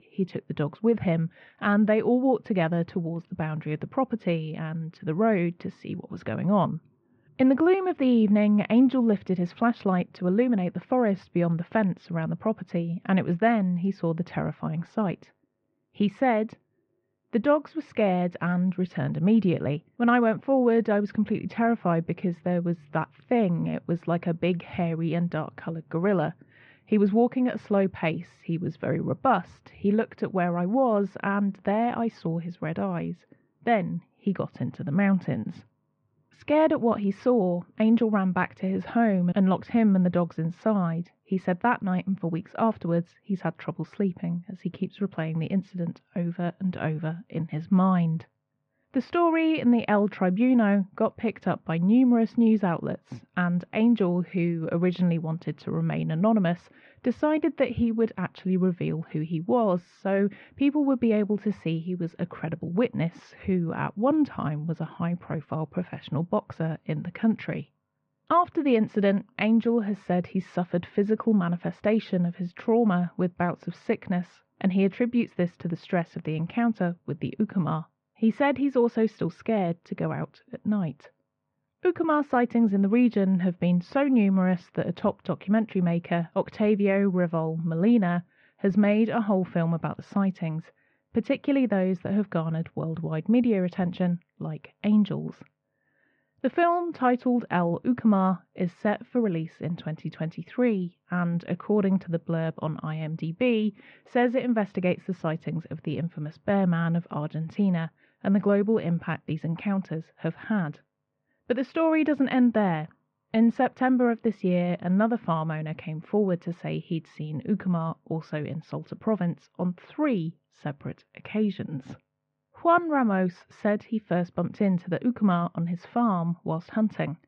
he took the dogs with him, and they all walked together towards the boundary of the property and to the road to see what was going on. In the gloom of the evening, Angel lifted his flashlight to illuminate the forest beyond the fence around the property, and it was then he saw the terrifying sight. He said the dogs were scared and returned immediately. When I went forward, I was completely terrified because there was that thing. It was like a big, hairy, and dark coloured gorilla. He was walking at a slow pace, he was very robust. He looked at where I was, and there I saw his red eyes. Then he got into the mountains. Scared at what he saw, Angel ran back to his home and locked him and the dogs inside. He said that night and for weeks afterwards, he's had trouble sleeping as he keeps replaying the incident over and over in his mind. The story in the El Tribuno got picked up by numerous news outlets, and Angel, who originally wanted to remain anonymous, decided that he would actually reveal who he was so people would be able to see he was a credible witness who, at one time, was a high profile professional boxer in the country. After the incident, Angel has said he suffered physical manifestation of his trauma with bouts of sickness, and he attributes this to the stress of the encounter with the Ukumar. He said he's also still scared to go out at night. Ucumar sightings in the region have been so numerous that a top documentary maker, Octavio Rivol Molina, has made a whole film about the sightings, particularly those that have garnered worldwide media attention, like Angels. The film, titled El Ucumar, is set for release in 2023, and according to the blurb on IMDb, says it investigates the sightings of the infamous Bear Man of Argentina. And the global impact these encounters have had. But the story doesn't end there. In September of this year, another farm owner came forward to say he'd seen Ukumar also in Salta province on three separate occasions. Juan Ramos said he first bumped into the Ukumar on his farm whilst hunting.